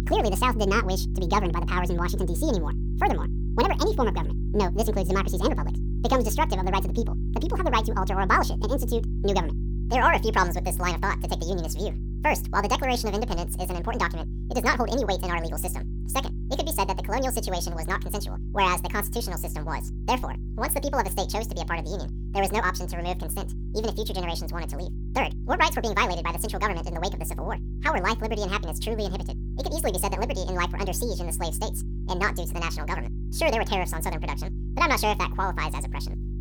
Clearly, the South did not wish to be governed by the powers in Washington, D.C. anymore. Furthermore, whenever any form of government, Note this includes democracies and republics, becomes destructive of the rights of the people, the people have the right to alter or abolish it and institute new government. There are a few problems with this line of thought to take the Unionist view. First, while the Declaration of Independence is an important document, it does not hold any weight in our legal system. Second, it could be said that the colonial situation was not consensual, whereas the constitutional system was. Therefore, once the people of a state chose to be a part of the Union, there was no option to remove consent, even if future generations wanted to leave. Third, what rights were being violated by the central government in the wake of the Civil War? How were life, liberty, and happiness truly inhibited? It could easily be said that liberty and life were under siege in the slave states, and not due to the national government. Sure, there were tariffs on Southern production, but I'm not sure if that qualifies as oppression.